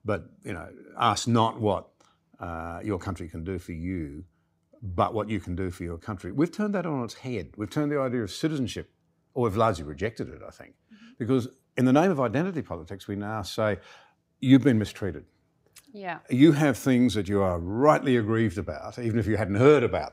but, you know, ask not what uh, your country can do for you but what you can do for your country. We've turned that on its head. We've turned the idea of citizenship, or we've largely rejected it, I think, mm-hmm. because in the name of identity politics we now say you've been mistreated. Yeah. You have things that you are rightly aggrieved about, even if you hadn't heard